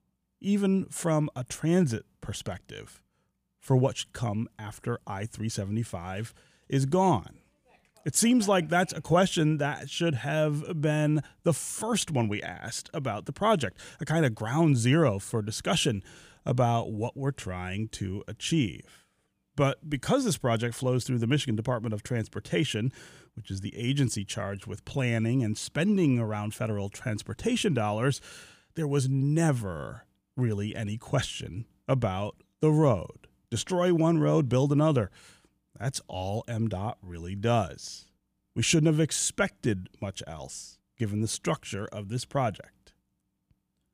even from a transit perspective, for what should come after I-375 is gone? It seems like that's a question that should have been the first one we asked about the project, a kind of ground zero for discussion about what we're trying to achieve. But because this project flows through the Michigan Department of Transportation, which is the agency charged with planning and spending around federal transportation dollars, there was never really any question about the road. Destroy one road, build another. That's all MDOT really does. We shouldn't have expected much else given the structure of this project.